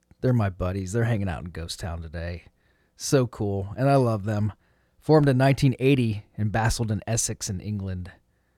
they're my buddies they're hanging out in ghost town today so cool and i love them formed in 1980 and in essex in england